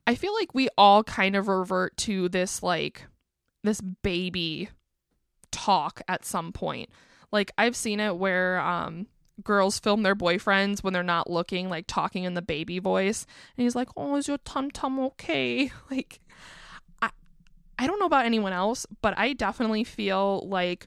i feel like we all kind of revert to this like this baby talk at some point like i've seen it where um girls film their boyfriends when they're not looking like talking in the baby voice and he's like oh is your tum tum okay like I don't know about anyone else, but I definitely feel like